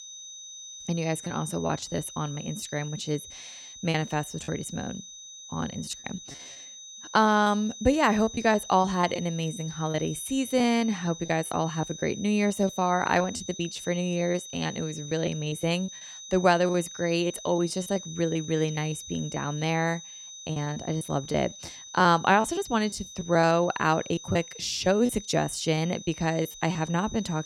and you guys can also watch this on my Instagram, which is Manifest with Tori Simone on Instagram. Um, but yeah, I hope you guys all had an amazing holiday season. Hope you guys all have a great New Year so far. I went to the beach for New Year's and it was really amazing. The weather was great. It's always just like really, really nice being down there and I just loved it. Um, I also just wanted to throw out a quick show suggestion because I have not been